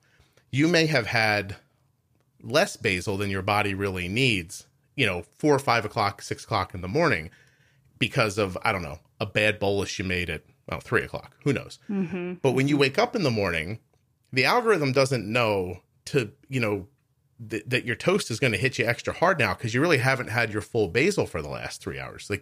you may have had less basil than your body really needs. You know, four or five o'clock, six o'clock in the morning, because of I don't know a bad bolus you made at well, three o'clock, who knows. Mm-hmm. But when mm-hmm. you wake up in the morning, the algorithm doesn't know to, you know, th- that your toast is going to hit you extra hard now because you really haven't had your full basil for the last three hours.